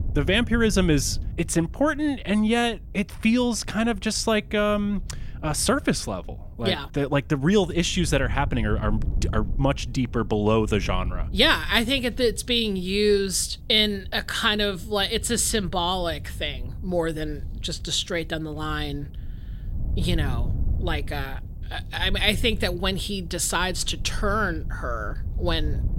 the vampirism is it's important and yet it feels kind of just like um a surface level like, yeah the, like the real issues that are happening are, are, are much deeper below the genre yeah i think it's being used in a kind of like it's a symbolic thing more than just a straight down the line you know like a I think that when he decides to turn her, when